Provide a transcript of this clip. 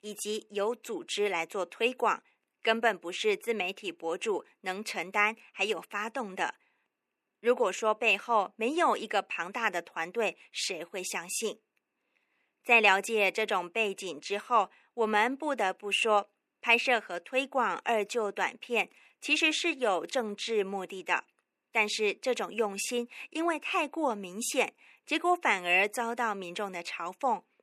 以及有组织来做推广，根本不是自媒体博主能承担还有发动的。如果说背后没有一个庞大的团队，谁会相信？在了解这种背景之后，我们不得不说，拍摄和推广二舅短片其实是有政治目的的。但是这种用心因为太过明显，结果反而遭到民众的嘲讽